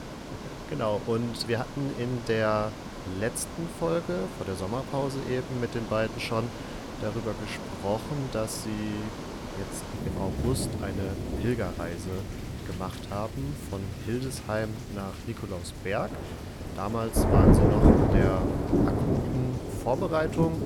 Genau, und wir hatten in der letzten Folge, vor der Sommerpause eben, mit den beiden schon darüber gesprochen, dass sie jetzt im August eine Pilgerreise gemacht haben von Hildesheim nach Nikolausberg. Damals waren sie noch in der akuten Vorbereitung